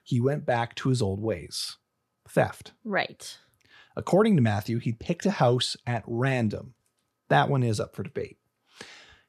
he went back to his old ways theft right according to matthew he picked a house at random that one is up for debate